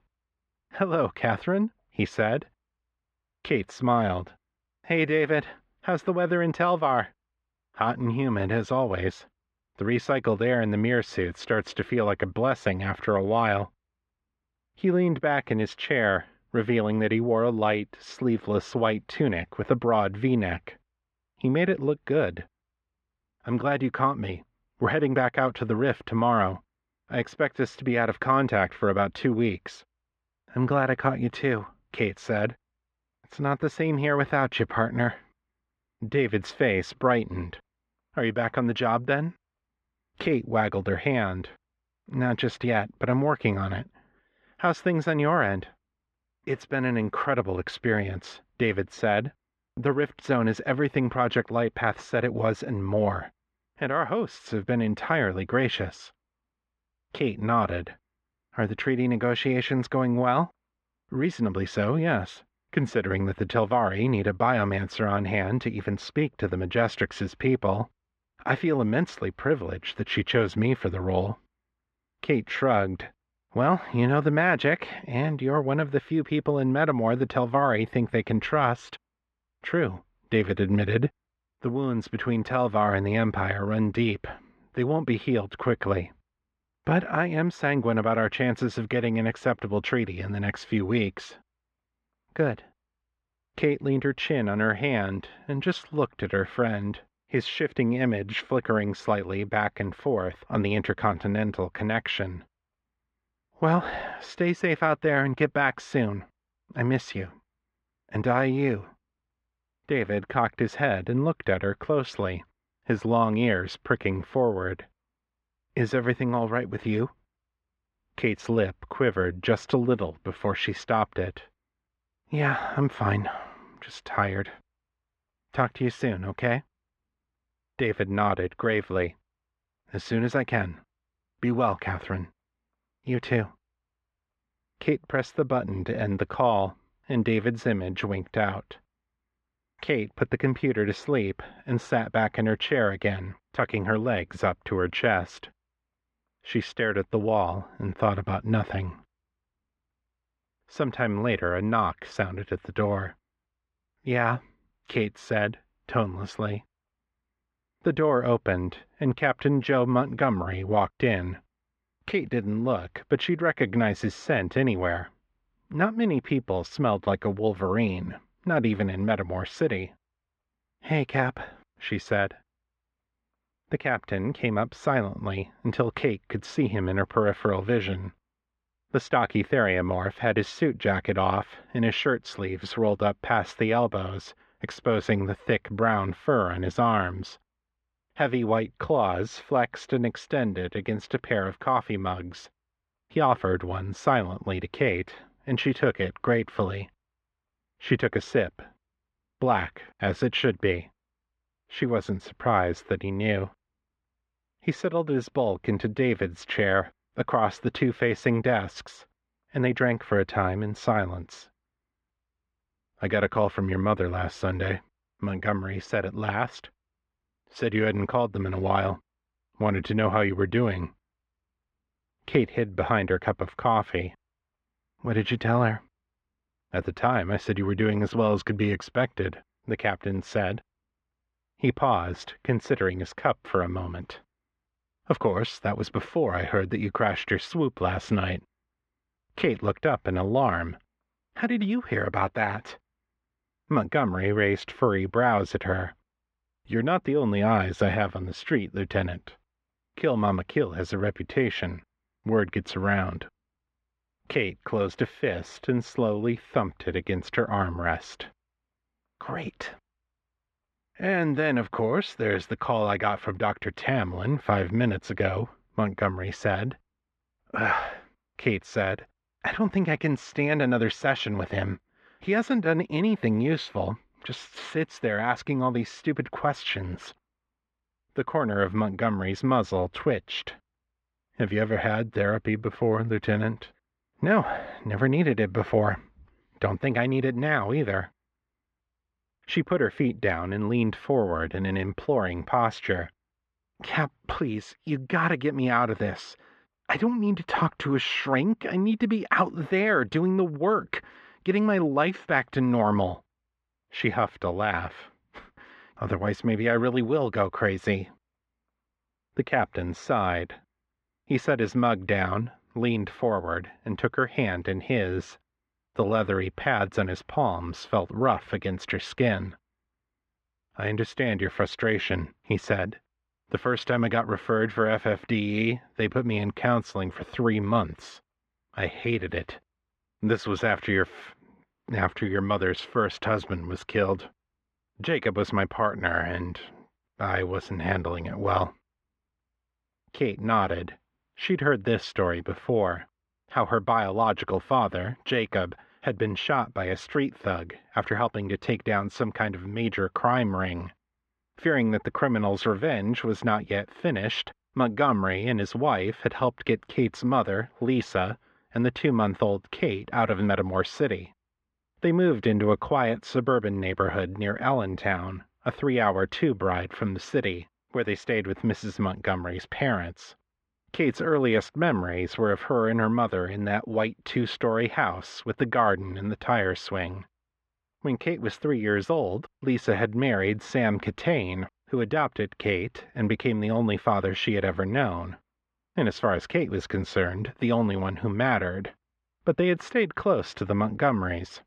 Hello, Catherine, he said. Kate smiled. Hey, David. How's the weather in Telvar? Hot and humid, as always. The recycled air in the mirror suit starts to feel like a blessing after a while. He leaned back in his chair. Revealing that he wore a light, sleeveless white tunic with a broad v neck. He made it look good. I'm glad you caught me. We're heading back out to the rift tomorrow. I expect us to be out of contact for about two weeks. I'm glad I caught you too, Kate said. It's not the same here without you, partner. David's face brightened. Are you back on the job then? Kate waggled her hand. Not just yet, but I'm working on it. How's things on your end? It's been an incredible experience, David said. The Rift Zone is everything Project Lightpath said it was and more. And our hosts have been entirely gracious. Kate nodded. Are the treaty negotiations going well? Reasonably so, yes, considering that the Tilvari need a biomancer on hand to even speak to the Majestrix's people. I feel immensely privileged that she chose me for the role. Kate shrugged. Well, you know the magic, and you're one of the few people in Metamor the Telvari think they can trust. True, David admitted. The wounds between Telvar and the Empire run deep; they won't be healed quickly. But I am sanguine about our chances of getting an acceptable treaty in the next few weeks. Good. Kate leaned her chin on her hand and just looked at her friend. His shifting image flickering slightly back and forth on the intercontinental connection. Well, stay safe out there and get back soon. I miss you. And I you. David cocked his head and looked at her closely, his long ears pricking forward. Is everything all right with you? Kate's lip quivered just a little before she stopped it. Yeah, I'm fine. I'm just tired. Talk to you soon, okay? David nodded gravely. As soon as I can. Be well, Catherine you too. kate pressed the button to end the call and david's image winked out kate put the computer to sleep and sat back in her chair again tucking her legs up to her chest she stared at the wall and thought about nothing. sometime later a knock sounded at the door yeah kate said tonelessly the door opened and captain joe montgomery walked in. Kate didn't look, but she'd recognize his scent anywhere. Not many people smelled like a wolverine, not even in Metamorph City. Hey Cap, she said. The captain came up silently until Kate could see him in her peripheral vision. The stocky theriomorph had his suit jacket off, and his shirt sleeves rolled up past the elbows, exposing the thick brown fur on his arms. Heavy white claws flexed and extended against a pair of coffee mugs. He offered one silently to Kate, and she took it gratefully. She took a sip, black as it should be. She wasn't surprised that he knew. He settled his bulk into David's chair, across the two facing desks, and they drank for a time in silence. I got a call from your mother last Sunday, Montgomery said at last. Said you hadn't called them in a while. Wanted to know how you were doing. Kate hid behind her cup of coffee. What did you tell her? At the time, I said you were doing as well as could be expected, the captain said. He paused, considering his cup for a moment. Of course, that was before I heard that you crashed your swoop last night. Kate looked up in alarm. How did you hear about that? Montgomery raised furry brows at her. You're not the only eyes I have on the street, lieutenant. Kill Mama Kill has a reputation. Word gets around. Kate closed a fist and slowly thumped it against her armrest. Great. And then of course there's the call I got from Dr. Tamlin 5 minutes ago, Montgomery said. Kate said, "I don't think I can stand another session with him. He hasn't done anything useful." Just sits there asking all these stupid questions. The corner of Montgomery's muzzle twitched. Have you ever had therapy before, Lieutenant? No, never needed it before. Don't think I need it now either. She put her feet down and leaned forward in an imploring posture. Cap, please, you gotta get me out of this. I don't need to talk to a shrink. I need to be out there doing the work, getting my life back to normal. She huffed a laugh. Otherwise, maybe I really will go crazy. The captain sighed. He set his mug down, leaned forward, and took her hand in his. The leathery pads on his palms felt rough against her skin. I understand your frustration, he said. The first time I got referred for FFDE, they put me in counseling for three months. I hated it. This was after your f. After your mother's first husband was killed. Jacob was my partner, and I wasn't handling it well. Kate nodded. She'd heard this story before how her biological father, Jacob, had been shot by a street thug after helping to take down some kind of major crime ring. Fearing that the criminal's revenge was not yet finished, Montgomery and his wife had helped get Kate's mother, Lisa, and the two month old Kate out of Metamore City. They moved into a quiet suburban neighborhood near Allentown, a three hour tube ride from the city, where they stayed with Mrs. Montgomery's parents. Kate's earliest memories were of her and her mother in that white two story house with the garden and the tire swing. When Kate was three years old, Lisa had married Sam Katane, who adopted Kate and became the only father she had ever known, and as far as Kate was concerned, the only one who mattered. But they had stayed close to the Montgomerys.